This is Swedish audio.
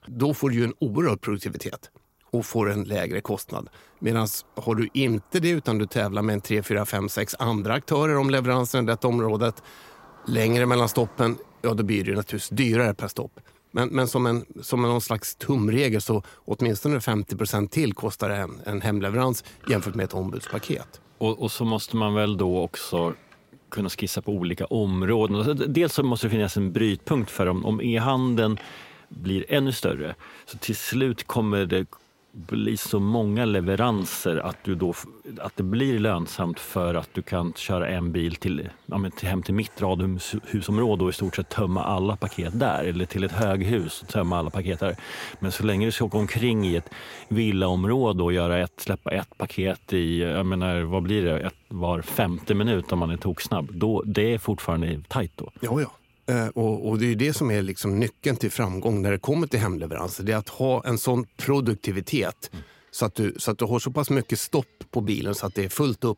då får du en oerhörd produktivitet och får en lägre kostnad. Medan har du inte det, utan du tävlar med en 3, 4, 5, 6 andra aktörer om leveransen i det området, längre mellan stoppen, ja då blir det naturligtvis dyrare per stopp. Men, men som en, som en någon slags tumregel, så åtminstone 50 till kostar en, en hemleverans jämfört med ett ombudspaket. Och, och så måste man väl då också kunna skissa på olika områden. Dels så måste det finnas en brytpunkt för om, om e-handeln blir ännu större, så till slut kommer det blir så många leveranser att, du då, att det blir lönsamt för att du kan köra en bil till, ja men till, hem till mitt radhusområde och i stort sett tömma alla paket där. Eller till ett höghus och tömma alla paket där. Men så länge du ska åka omkring i ett villaområde och göra ett, släppa ett paket i, jag menar, vad blir det? Ett, var femte minut om man är toksnabb. Då, det är fortfarande tajt då. Ja, ja. Och, och det är ju det som är liksom nyckeln till framgång när det kommer till hemleveranser. Det är att ha en sån produktivitet så att, du, så att du har så pass mycket stopp på bilen så att det är fullt